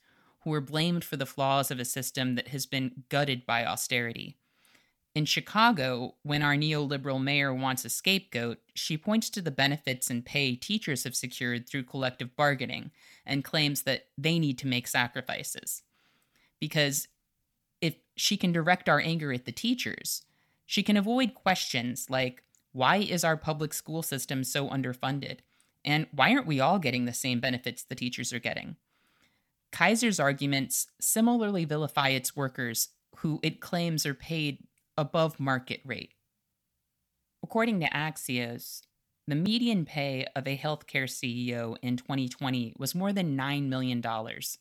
who are blamed for the flaws of a system that has been gutted by austerity. in chicago, when our neoliberal mayor wants a scapegoat, she points to the benefits and pay teachers have secured through collective bargaining and claims that they need to make sacrifices because, she can direct our anger at the teachers. She can avoid questions like, why is our public school system so underfunded? And why aren't we all getting the same benefits the teachers are getting? Kaiser's arguments similarly vilify its workers who it claims are paid above market rate. According to Axios, the median pay of a healthcare CEO in 2020 was more than $9 million,